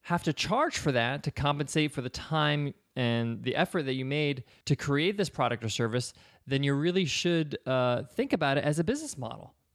have to charge for that to compensate for the time and the effort that you made to create this product or service, then you really should uh, think about it as a business model.